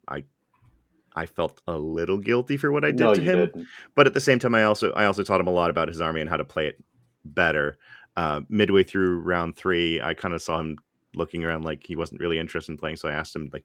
i i felt a little guilty for what i did no, to him didn't. but at the same time i also i also taught him a lot about his army and how to play it better uh midway through round 3 i kind of saw him looking around like he wasn't really interested in playing so i asked him